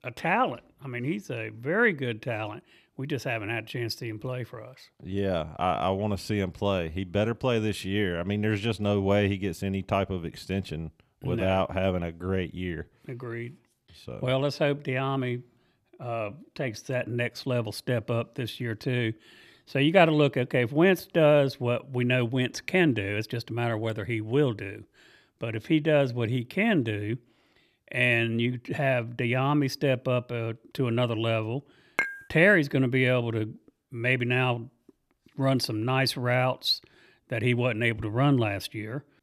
a talent. I mean, he's a very good talent. We just haven't had a chance to see him play for us. Yeah, I, I want to see him play. He better play this year. I mean, there's just no way he gets any type of extension without no. having a great year. Agreed. So. Well, let's hope the Army Takes that next level step up this year, too. So you got to look okay, if Wentz does what we know Wentz can do, it's just a matter of whether he will do. But if he does what he can do, and you have Diami step up uh, to another level, Terry's going to be able to maybe now run some nice routes that he wasn't able to run last year